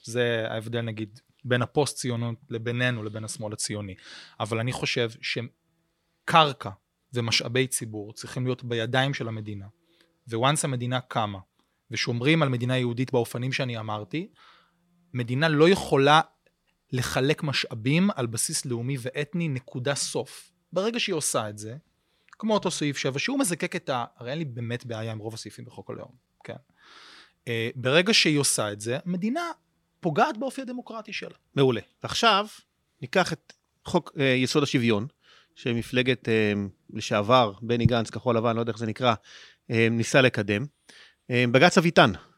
זה ההבדל, נגיד, בין הפוסט-ציונות לבינינו, לבינינו, לבין השמאל הציוני. אבל אני חושב שקרקע ומשאבי ציבור צריכים להיות בידיים של המדינה, וואנס המדינה קמה, ושומרים על מדינה יהודית באופנים שאני אמרתי, מדינה לא יכולה לחלק משאבים על בסיס לאומי ואתני נקודה סוף. ברגע שהיא עושה את זה, כמו אותו סעיף ש... שהוא מזקק את ה... הרי אין לי באמת בעיה עם רוב הסעיפים בחוק הלאום, כן? ברגע שהיא עושה את זה, מדינה פוגעת באופי הדמוקרטי שלה. מעולה. ועכשיו, ניקח את חוק-יסוד השוויון, שמפלגת לשעבר, בני גנץ, כחול לבן, לא יודע איך זה נקרא, ניסה לקדם. בג"ץ אביטן,